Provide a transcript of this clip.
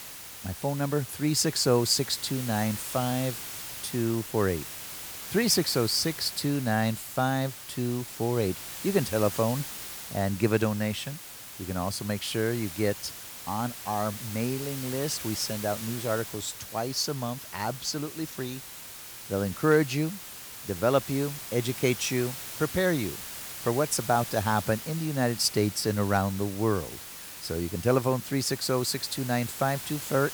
my phone number 360-629-5248. 360-629-5248. you can telephone and give a donation you can also make sure you get on our mailing list, we send out news articles twice a month, absolutely free. They'll encourage you, develop you, educate you, prepare you for what's about to happen in the United States and around the world. So you can telephone 360 629